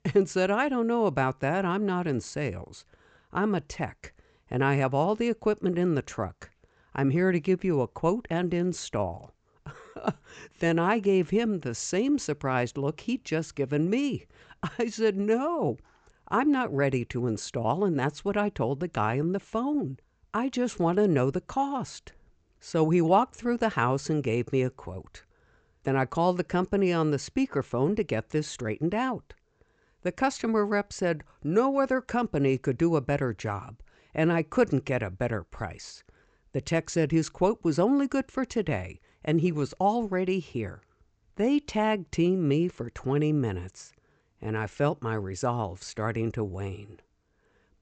and said, I don't know about that. I'm not in sales. I'm a tech, and I have all the equipment in the truck. I'm here to give you a quote and install. then I gave him the same surprised look he'd just given me. I said, No, I'm not ready to install, and that's what I told the guy on the phone. I just want to know the cost." So he walked through the house and gave me a quote. Then I called the company on the speakerphone to get this straightened out. The customer rep said no other company could do a better job and I couldn't get a better price. The tech said his quote was only good for today and he was already here. They tag teamed me for twenty minutes and I felt my resolve starting to wane.